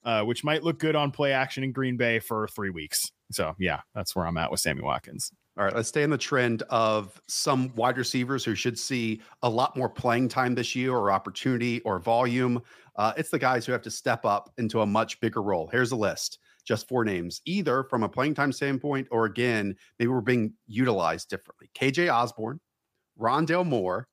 which might look good on play action in Green Bay for three weeks so yeah that's where I'm at with Sammy Watkins. all right let's stay in the trend of some wide receivers who should see a lot more playing time this year or opportunity or volume uh, it's the guys who have to step up into a much bigger role here's a list. Just four names, either from a playing time standpoint or again, they were being utilized differently. KJ Osborne, Rondell Moore,